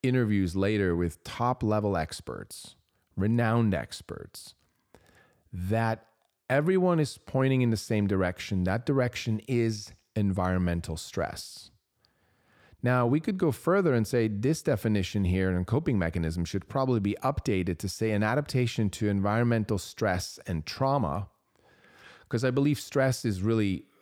interviews later with top level experts renowned experts that everyone is pointing in the same direction that direction is Environmental stress. Now, we could go further and say this definition here and coping mechanism should probably be updated to say an adaptation to environmental stress and trauma, because I believe stress is really